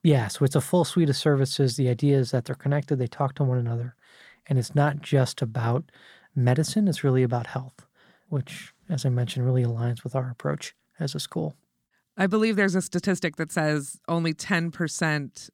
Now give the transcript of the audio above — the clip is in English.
yeah so it's a full suite of services the idea is that they're connected they talk to one another and it's not just about medicine it's really about health which as i mentioned really aligns with our approach as a school i believe there's a statistic that says only